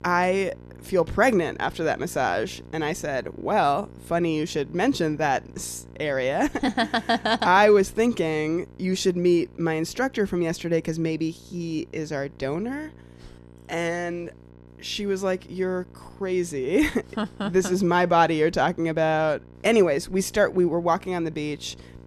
"I feel pregnant after that massage," and I said, "Well, funny you should mention that s- area. I was thinking you should meet my instructor from yesterday because maybe he is our donor," and. She was like, you're crazy. this is my body you're talking about. Anyways, we start. We were walking on the beach